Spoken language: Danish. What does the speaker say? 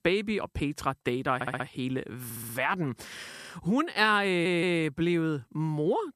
baby og Petra dater hele verden. Hun er uh, blevet mor